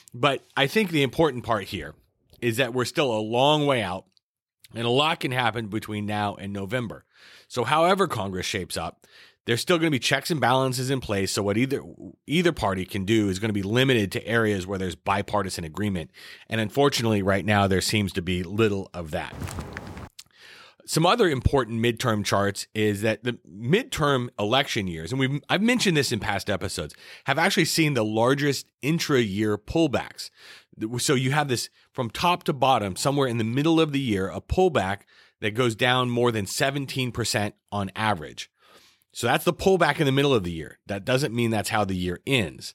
But I think the important part here is that we're still a long way out, and a lot can happen between now and November. So, however Congress shapes up. There's still going to be checks and balances in place, so what either either party can do is going to be limited to areas where there's bipartisan agreement, and unfortunately, right now there seems to be little of that. Some other important midterm charts is that the midterm election years, and we I've mentioned this in past episodes, have actually seen the largest intra year pullbacks. So you have this from top to bottom, somewhere in the middle of the year, a pullback that goes down more than seventeen percent on average. So that's the pullback in the middle of the year. That doesn't mean that's how the year ends